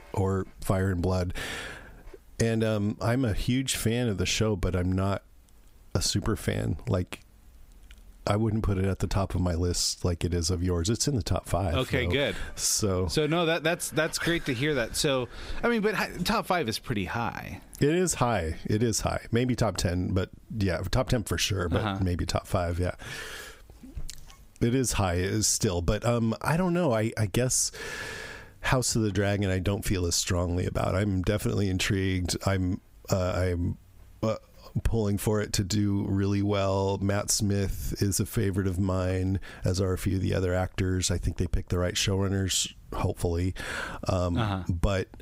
or Fire and Blood, and um, I'm a huge fan of the show, but I'm not a super fan. Like, I wouldn't put it at the top of my list, like it is of yours. It's in the top five. Okay, though. good. So, so no, that that's that's great to hear. That so, I mean, but hi, top five is pretty high. It is high. It is high. Maybe top ten, but yeah, top ten for sure. But uh-huh. maybe top five, yeah. It is high still, but um, I don't know. I, I guess House of the Dragon, I don't feel as strongly about. I'm definitely intrigued. I'm, uh, I'm uh, pulling for it to do really well. Matt Smith is a favorite of mine, as are a few of the other actors. I think they picked the right showrunners, hopefully. Um, uh-huh. But